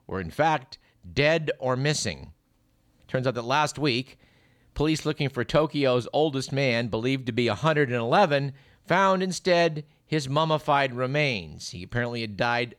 were, in fact, dead or missing. Turns out that last week, Police looking for Tokyo's oldest man, believed to be 111, found instead his mummified remains. He apparently had died